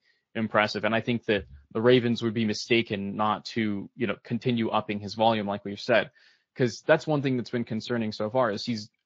impressive. And I think that the Ravens would be mistaken not to, you know, continue upping his volume, like we've said cuz that's one thing that's been concerning so far is he's